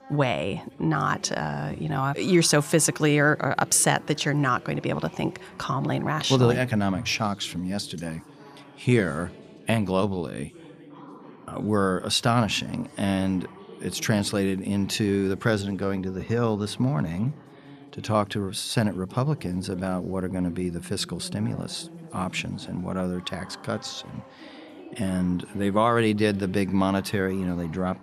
Way not, uh, you know, you're so physically or, or upset that you're not going to be able to think calmly and rationally. Well, the economic shocks from yesterday, here and globally, uh, were astonishing, and it's translated into the president going to the Hill this morning to talk to re- Senate Republicans about what are going to be the fiscal stimulus options and what other tax cuts and. And they've already did the big monetary. You know, they